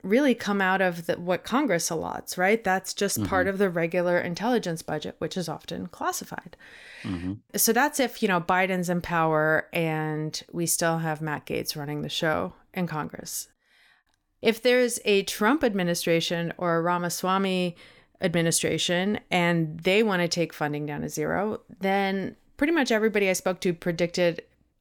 really come out of the, what Congress allots, right? That's just mm-hmm. part of the regular intelligence budget, which is often classified. Mm-hmm. So that's if, you know, Biden's in power and we still have Matt Gates running the show in Congress. If there's a Trump administration or a Ramaswamy administration and they want to take funding down to zero, then pretty much everybody I spoke to predicted.